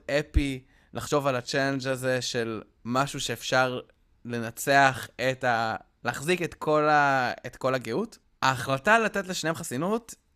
אפי לחשוב על הצ'אנג' הזה של משהו שאפשר לנצח את ה... להחזיק את, ה... את כל הגאות. ההחלטה לתת לשניהם חסינות